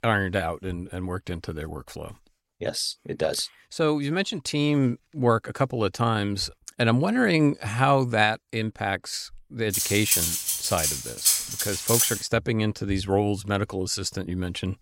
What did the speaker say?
ironed out and, and worked into their workflow. Yes, it does. So you mentioned teamwork a couple of times, and I'm wondering how that impacts the education side of this, because folks are stepping into these roles, medical assistant, you mentioned,